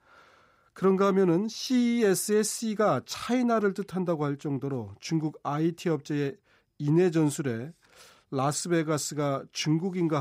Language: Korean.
그런가하면은 CES가 c 차이나를 뜻한다고 할 정도로 중국 IT 업체의 인내 전술에 라스베가스가 중국인가